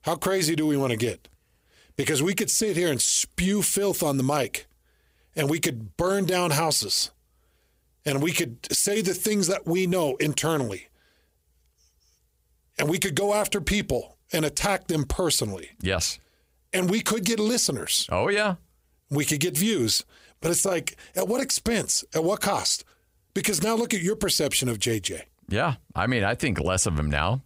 how crazy do we want to get because we could sit here and spew filth on the mic and we could burn down houses and we could say the things that we know internally and we could go after people and attack them personally. Yes, and we could get listeners. Oh yeah, we could get views. But it's like, at what expense? At what cost? Because now look at your perception of JJ. Yeah, I mean, I think less of him now